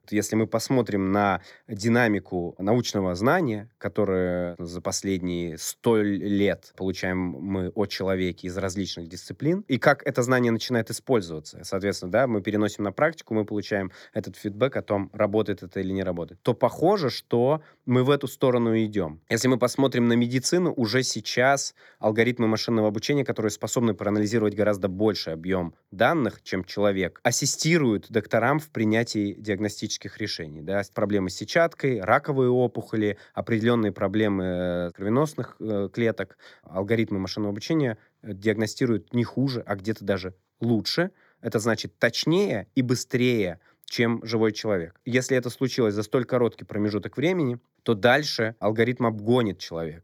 Если мы посмотрим на динамику научного знания, которое за последние сто лет получаем мы от человека из различных дисциплин, и как это знание начинает использоваться, соответственно, да, мы переносим на практику, мы получаем этот фидбэк о том, работает это или не работает, то похоже, что мы в эту сторону идем. Если мы посмотрим на медицину, уже сейчас алгоритмы машинного обучения Которые способны проанализировать гораздо больше объем данных, чем человек, ассистируют докторам в принятии диагностических решений. Да? Проблемы с сетчаткой, раковые опухоли, определенные проблемы кровеносных клеток, алгоритмы машинного обучения диагностируют не хуже, а где-то даже лучше. Это значит точнее и быстрее, чем живой человек. Если это случилось за столь короткий промежуток времени, то дальше алгоритм обгонит